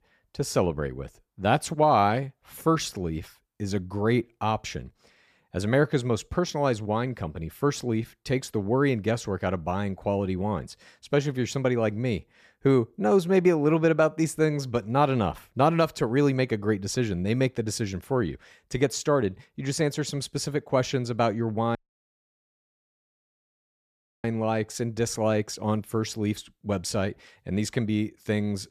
to celebrate with. That's why First Leaf is a great option. As America's most personalized wine company, First Leaf takes the worry and guesswork out of buying quality wines, especially if you're somebody like me. Who knows maybe a little bit about these things, but not enough. Not enough to really make a great decision. They make the decision for you. To get started, you just answer some specific questions about your wine likes and dislikes on First Leaf's website. And these can be things